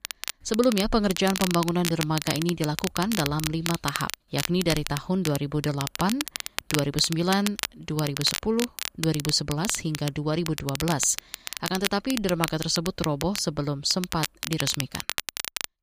Sebelumnya, pengerjaan pembangunan dermaga ini dilakukan dalam lima tahap, yakni dari tahun 2008, 2009, 2010, 2011, hingga 2012. Akan tetapi, dermaga tersebut roboh sebelum sempat diresmikan.